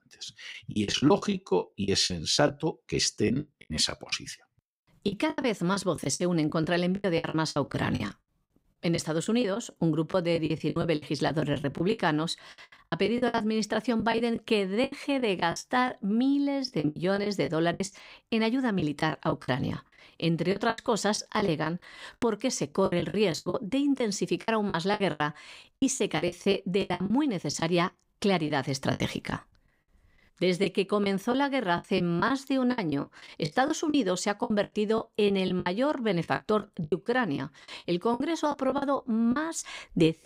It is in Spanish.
Y es lógico y es sensato que estén en esa posición. Y cada vez más voces se unen contra el envío de armas a Ucrania. En Estados Unidos, un grupo de 19 legisladores republicanos ha pedido a la Administración Biden que deje de gastar miles de millones de dólares en ayuda militar a Ucrania. Entre otras cosas, alegan, porque se corre el riesgo de intensificar aún más la guerra y se carece de la muy necesaria claridad estratégica. Desde que comenzó la guerra hace más de un año, Estados Unidos se ha convertido en el mayor benefactor de Ucrania. El Congreso ha aprobado más de